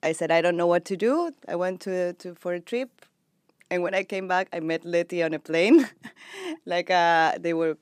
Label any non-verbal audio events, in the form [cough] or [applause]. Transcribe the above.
I said, I don't know what to do. I went to, to for a trip. And when I came back, I met Letty on a plane. [laughs] like uh, they were